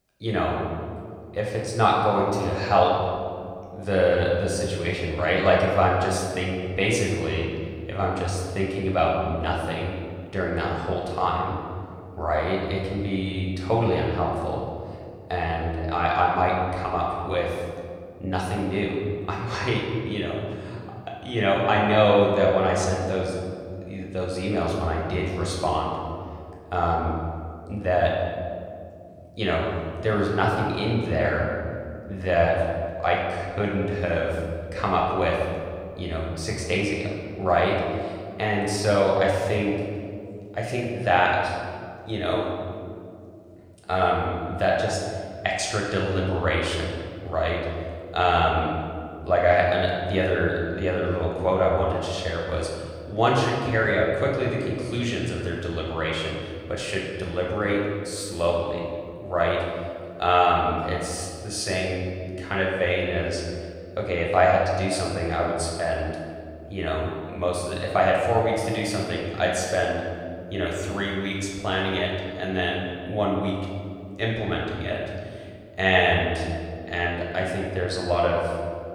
you know if it's not going to help the the situation right like if i'm just think basically if i'm just thinking about nothing during that whole time right it can be totally unhelpful and i i might come up with nothing new i might you know you know i know that when i sent those those emails when i did respond um that you know there was nothing in there that i couldn't have come up with you know 6 days ago right and so i think i think that you know um that just extra deliberation right um like, I, and the other, the other little quote I wanted to share was one should carry out quickly the conclusions of their deliberation, but should deliberate slowly, right? Um, it's the same kind of vein as, okay, if I had to do something, I would spend, you know, most of the, if I had four weeks to do something, I'd spend, you know, three weeks planning it and then one week implementing it. And, and I think there's a lot of,